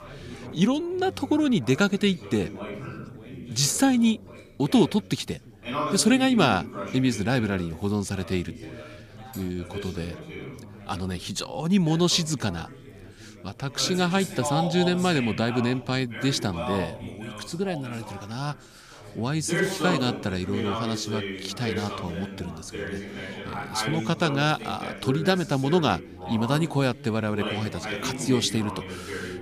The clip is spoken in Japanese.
いろんなところに出かけていって実際に音を取ってきてでそれが今 MBS ライブラリーに保存されているということであのね非常に物静かな私が入った30年前でもだいぶ年配でしたんでもういくつぐらいになられてるかな。お会いする機会があったらいろいろお話は聞きたいなとは思ってるんですけどね、えー、その方が取りだめたものがいまだにこうやって我々後輩たちが活用していると